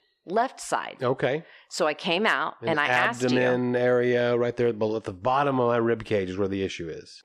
left side. Okay. So I came out in and I asked you. Abdomen area right there at the bottom of my rib cage is where the issue is.